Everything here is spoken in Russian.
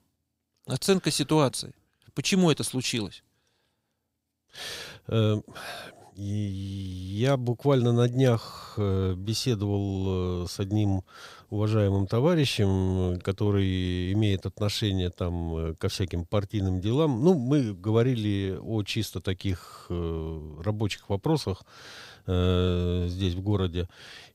оценка ситуации. Почему это случилось? Я буквально на днях беседовал с одним уважаемым товарищем, который имеет отношение там ко всяким партийным делам. Ну, мы говорили о чисто таких рабочих вопросах здесь в городе.